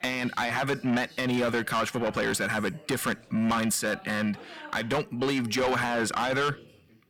and i haven't met any other college football players that have a different mindset and i don't believe joe has either